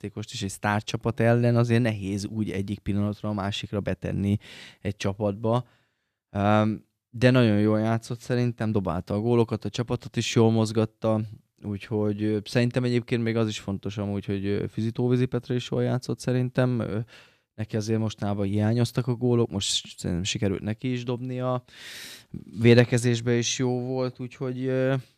és egy sztár csapat ellen azért nehéz úgy egyik pillanatra a másikra betenni egy csapatba. De nagyon jól játszott szerintem, dobálta a gólokat, a csapatot is jól mozgatta, úgyhogy szerintem egyébként még az is fontos amúgy, hogy Fizitóvizi is jól játszott szerintem, Neki azért mostanában hiányoztak a gólok, most szerintem sikerült neki is dobni a védekezésbe is jó volt, úgyhogy,